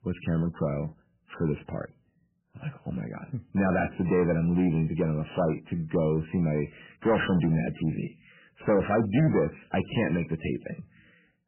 with Cameron Crowe for this part i'm like oh my god now that's the day that i'm leaving to get on a flight to go see my girlfriend do mad tv so if i do this i can't make the taping